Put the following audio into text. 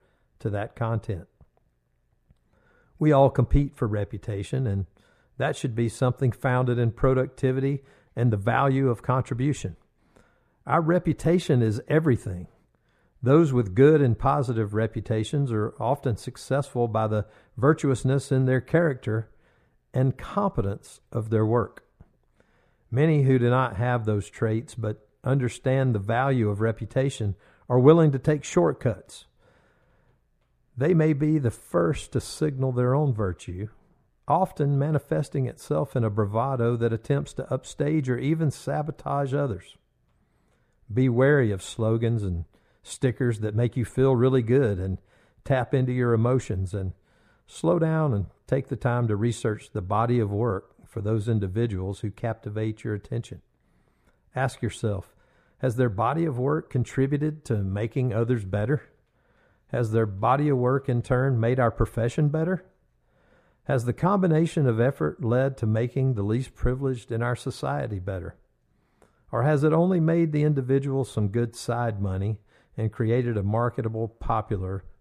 to that content. We all compete for reputation, and that should be something founded in productivity and the value of contribution. Our reputation is everything. Those with good and positive reputations are often successful by the virtuousness in their character and competence of their work. Many who do not have those traits but understand the value of reputation are willing to take shortcuts. They may be the first to signal their own virtue, often manifesting itself in a bravado that attempts to upstage or even sabotage others. Be wary of slogans and Stickers that make you feel really good and tap into your emotions, and slow down and take the time to research the body of work for those individuals who captivate your attention. Ask yourself Has their body of work contributed to making others better? Has their body of work in turn made our profession better? Has the combination of effort led to making the least privileged in our society better? Or has it only made the individual some good side money? And created a marketable, popular